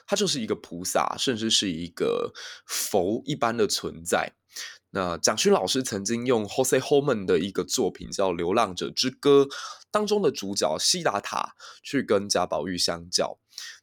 他就是一个菩萨，甚至是一个佛一般的存在。那蒋勋老师曾经用 Jose Hoeman 的一个作品叫《流浪者之歌》当中的主角西达塔去跟贾宝玉相较